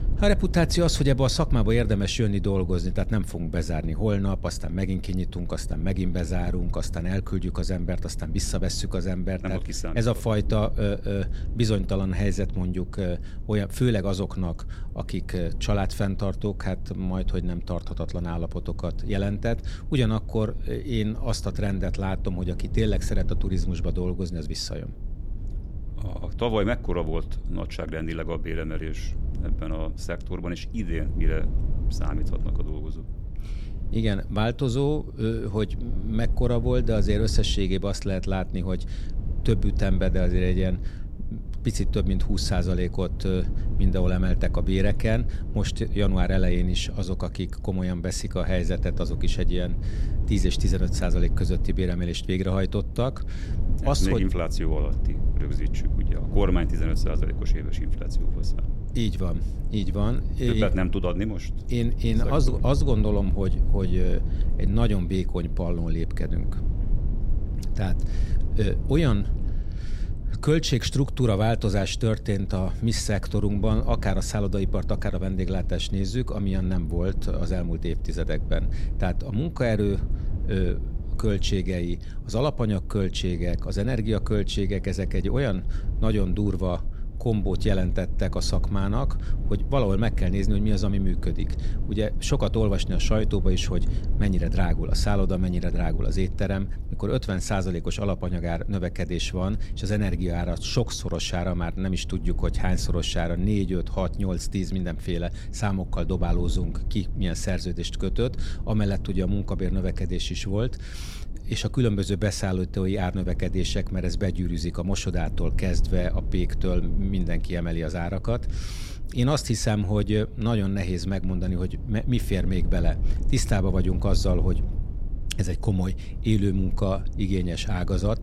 A reputáció az, hogy ebbe a szakmában érdemes jönni dolgozni, tehát nem fogunk bezárni holnap, aztán megint kinyitunk, aztán megint bezárunk, aztán elküldjük az embert, aztán visszavesszük az embert. Nem kiszánik, ez a fajta ö, ö, bizonytalan helyzet mondjuk ö, olyan, főleg azoknak, akik családfenntartók, hát majd hogy nem tarthatatlan állapotokat jelentett, ugyanakkor én azt a trendet látom, hogy aki tényleg szeret a turizmusba dolgozni, az visszajön a tavaly mekkora volt nagyságrendileg a béremelés ebben a szektorban, és idén mire számíthatnak a dolgozók? Igen, változó, hogy mekkora volt, de azért összességében azt lehet látni, hogy több ütembe, de azért egy ilyen picit több mint 20 ot mindenhol emeltek a béreken. Most január elején is azok, akik komolyan veszik a helyzetet, azok is egy ilyen 10 és 15 közötti béremelést végrehajtottak. Az, hogy infláció alatti rögzítsük, ugye a kormány 15 os éves inflációval számol. Így van, így van. Többet nem tud adni most? Én, Én... Én... Én azt, gondolom, hogy... hogy, egy nagyon békony pallon lépkedünk. Tehát olyan Költségstruktúra változás történt a mi szektorunkban, akár a szállodaipart, akár a vendéglátást nézzük, amilyen nem volt az elmúlt évtizedekben. Tehát a munkaerő költségei, az alapanyag költségek, az energiaköltségek, ezek egy olyan nagyon durva kombót jelentettek a szakmának, hogy valahol meg kell nézni, hogy mi az, ami működik. Ugye sokat olvasni a sajtóba is, hogy mennyire drágul a szálloda, mennyire drágul az étterem, mikor 50 os alapanyagár növekedés van, és az energiaárat sokszorosára már nem is tudjuk, hogy hányszorosára, 4, 5, 6, 8, 10 mindenféle számokkal dobálózunk ki, milyen szerződést kötött, amellett ugye a munkabér növekedés is volt és a különböző beszállítói árnövekedések, mert ez begyűrűzik a mosodától kezdve, a péktől mindenki emeli az árakat. Én azt hiszem, hogy nagyon nehéz megmondani, hogy mi fér még bele. Tisztában vagyunk azzal, hogy ez egy komoly élő munka igényes ágazat,